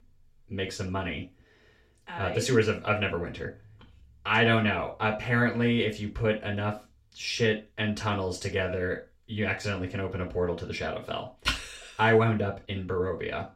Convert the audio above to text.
make some money. Uh, the sewers of, of Neverwinter. I don't know. Apparently, if you put enough shit and tunnels together, you accidentally can open a portal to the Shadowfell. I wound up in Barovia.